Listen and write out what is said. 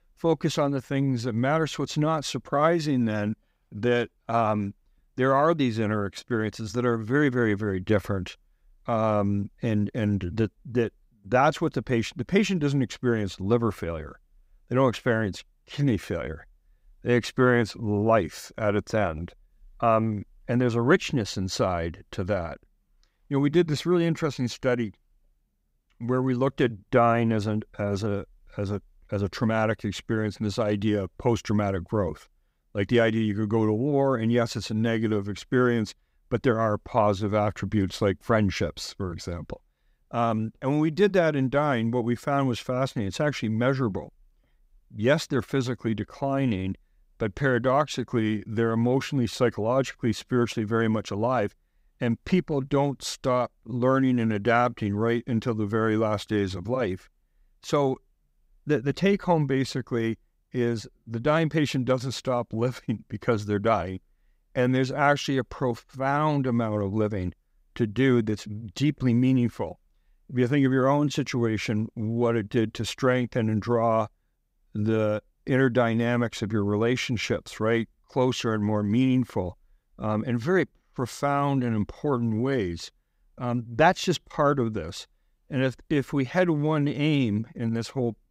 focus on the things that matter. So it's not surprising then that um, there are these inner experiences that are very, very, very different. Um, and and that that's what the patient the patient doesn't experience liver failure. They don't experience kidney failure. They experience life at its end. Um, and there's a richness inside to that. You know, we did this really interesting study where we looked at dying as a, as a as a as a traumatic experience and this idea of post traumatic growth. Like the idea you could go to war and yes, it's a negative experience. But there are positive attributes like friendships, for example. Um, and when we did that in dying, what we found was fascinating. It's actually measurable. Yes, they're physically declining, but paradoxically, they're emotionally, psychologically, spiritually very much alive. And people don't stop learning and adapting right until the very last days of life. So the, the take home basically is the dying patient doesn't stop living because they're dying. And there's actually a profound amount of living to do that's deeply meaningful. If you think of your own situation, what it did to strengthen and draw the inner dynamics of your relationships, right? Closer and more meaningful um, in very profound and important ways. Um, that's just part of this. And if, if we had one aim in this whole